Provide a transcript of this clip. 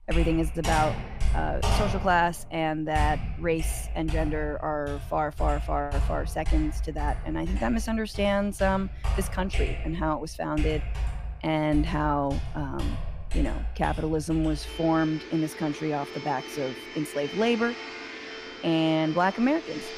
everything is about uh, social class and that race and gender are far far far far seconds to that and i think that misunderstands um, this country and how it was founded and how um, you know capitalism was formed in this country off the backs of enslaved labor and black americans